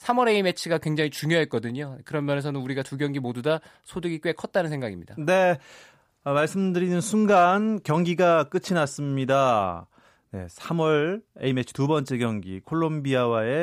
3월 A 매치가 굉장히 중요했거든요. 그런 면에서는 우리가 두 경기 모두 다 소득이 꽤 컸다는 생각입니다. 네, 말씀드리는 순간 경기가 끝이 났습니다. 네, 3월 A 매치 두 번째 경기, 콜롬비아와의